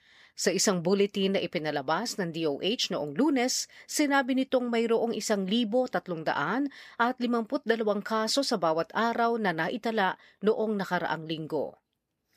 Sa isang bulletin na ipinalabas ng DOH noong lunes, sinabi nitong mayroong isang libo tatlong daan at limamput kaso sa bawat araw na naitala noong nakaraang linggo.